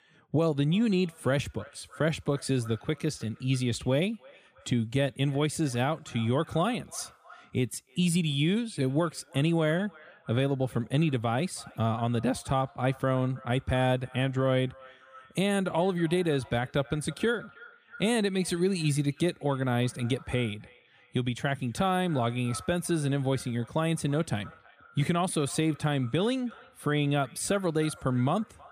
Well, then you need FreshBooks. FreshBooks is the quickest and easiest way to get invoices out to your clients. It's easy to use, it works anywhere, available from any device, uh, on the desktop, iPhone, iPad, Android, and all of your data is backed up and secure. And it makes it really easy to get organized and get paid. You'll be tracking time, logging expenses, and invoicing your clients in no time. You can also save time billing, freeing up several days per month